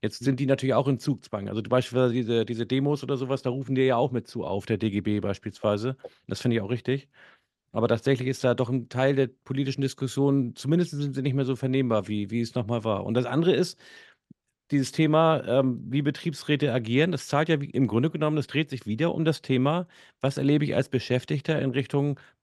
jetzt sind die natürlich auch im Zugzwang. Also zum Beispiel diese, diese Demos oder sowas, da rufen die ja auch mit zu auf der DGB beispielsweise. Das finde ich auch richtig. Aber tatsächlich ist da doch ein Teil der politischen Diskussion, zumindest sind sie nicht mehr so vernehmbar, wie, wie es nochmal war. Und das andere ist. Dieses Thema, ähm, wie Betriebsräte agieren, das zahlt ja im Grunde genommen, das dreht sich wieder um das Thema, was erlebe ich als Beschäftigter in Richtung